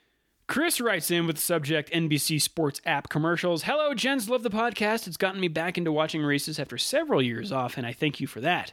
chris writes in with the subject nbc sports app commercials hello jens love the podcast it's gotten me back into watching races after several years off and i thank you for that